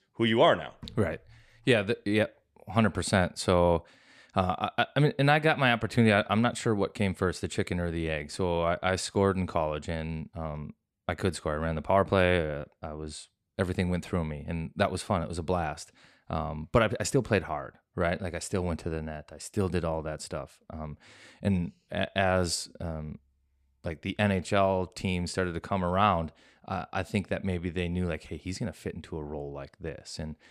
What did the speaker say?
who you are now? Right. Yeah. The, yeah. Hundred percent. So. Uh, I, I mean, and I got my opportunity. I, I'm not sure what came first, the chicken or the egg. So I, I scored in college, and um, I could score. I ran the power play. Uh, I was everything went through me, and that was fun. It was a blast. Um, but I, I still played hard, right? Like I still went to the net. I still did all that stuff. Um, and a, as um, like the nhl team started to come around uh, i think that maybe they knew like hey he's going to fit into a role like this and